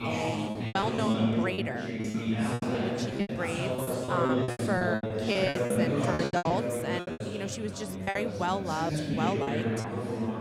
a well-known braider like she did braids um, for kids and for adults and you know she was just very well-loved and well-liked